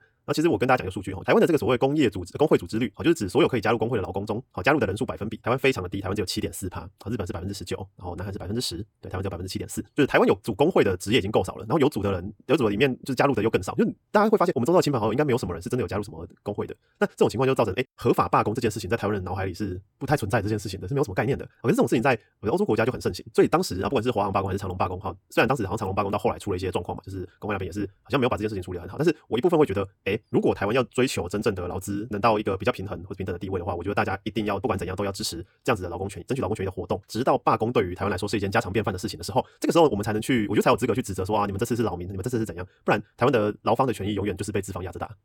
。然后其实我跟大家讲一个数据哈，台湾的这个所谓工业组织工会组织率，好就是指所有可以加入工会的劳工中，好加入的人数百分比，台湾非常的低，台湾只有七点四趴，好日本是百分之十九，然后南韩是百分之十，对台湾只有百分之七点四，就是台湾有组工会的职业已经够少了，然后有组的人有组的里面就是加入的又更少，就。大家会发现，我们周遭的亲朋好友应该没有什么人是真的有加入什么工会的。那这种情况就造成，哎、欸，合法罢工这件事情在台湾人脑海里是不太存在的这件事情的，是没有什么概念的。可是这种事情在我觉得欧洲国家就很盛行。所以当时啊，不管是华航罢工还是长隆罢工，好，虽然当时好像长隆罢工到后来出了一些状况嘛，就是工会那边也是好像没有把这件事情处理得很好。但是我一部分会觉得，哎、欸。如果台湾要追求真正的劳资能到一个比较平衡或者平等的地位的话，我觉得大家一定要不管怎样都要支持这样子的劳工权、争取劳工权益的活动，直到罢工对于台湾来说是一件家常便饭的事情的时候，这个时候我们才能去，我觉得才有资格去指责说啊，你们这次是老民，你们这次是怎样？不然台湾的劳方的权益永远就是被资方压着打